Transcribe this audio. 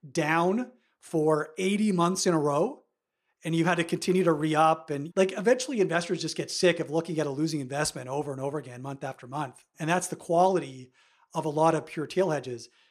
down for 80 months in a row, and you had to continue to re up, and like eventually investors just get sick of looking at a losing investment over and over again, month after month. And that's the quality of a lot of pure tail hedges,